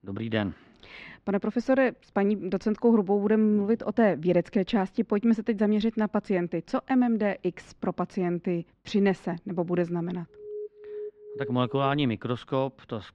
Dobrý den. Pane profesore, s paní docentkou Hrubou budeme mluvit o té vědecké části. Pojďme se teď zaměřit na pacienty. Co MMDX pro pacienty přinese nebo bude znamenat? Tak molekulární mikroskop, to